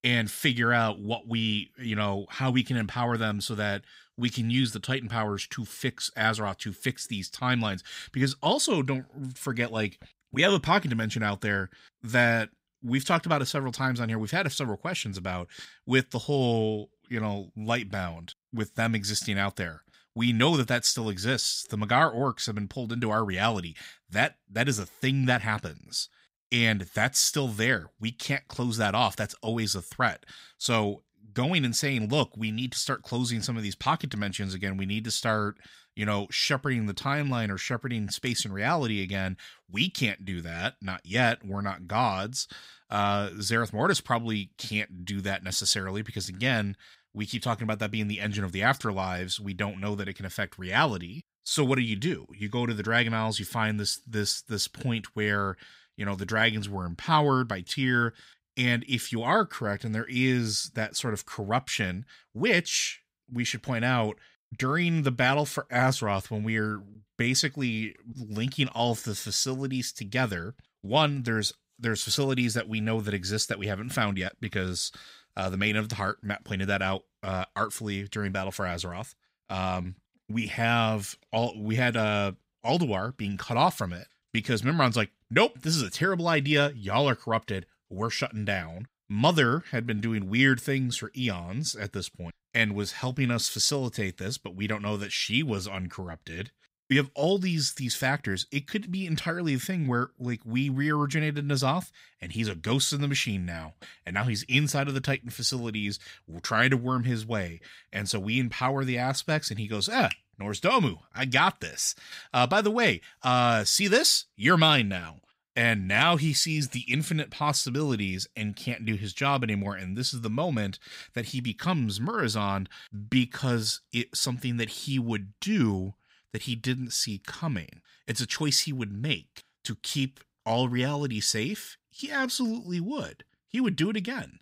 and figure out what we you know how we can empower them so that we can use the Titan powers to fix Azeroth, to fix these timelines. Because also don't forget, like we have a pocket dimension out there that we've talked about it several times on here. We've had several questions about with the whole, you know, light bound with them existing out there. We know that that still exists. The Magar orcs have been pulled into our reality. That that is a thing that happens. And that's still there. We can't close that off. That's always a threat. So, going and saying, "Look, we need to start closing some of these pocket dimensions again. We need to start, you know, shepherding the timeline or shepherding space and reality again." We can't do that not yet. We're not gods. Uh Zerath Mortis probably can't do that necessarily because again, we keep talking about that being the engine of the afterlives we don't know that it can affect reality so what do you do you go to the dragon Isles. you find this this this point where you know the dragons were empowered by tier and if you are correct and there is that sort of corruption which we should point out during the battle for asroth when we are basically linking all of the facilities together one there's there's facilities that we know that exist that we haven't found yet because uh, the main of the heart, Matt pointed that out uh, artfully during Battle for Azeroth. Um, we have all we had uh, Alduar being cut off from it because Memron's like, nope, this is a terrible idea. Y'all are corrupted. We're shutting down. Mother had been doing weird things for eons at this point and was helping us facilitate this, but we don't know that she was uncorrupted. We have all these these factors. It could be entirely a thing where like we re-originated Nazoth and he's a ghost in the machine now. And now he's inside of the Titan facilities trying to worm his way. And so we empower the aspects and he goes, Ah, eh, Nor's Domu, I got this. Uh by the way, uh, see this? You're mine now. And now he sees the infinite possibilities and can't do his job anymore. And this is the moment that he becomes Murazond because it's something that he would do that he didn't see coming it's a choice he would make to keep all reality safe he absolutely would he would do it again